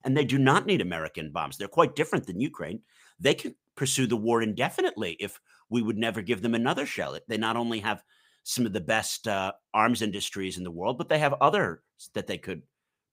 And they do not need American bombs. They're quite different than Ukraine. They can pursue the war indefinitely if we would never give them another shell They not only have some of the best uh, arms industries in the world, but they have others that they could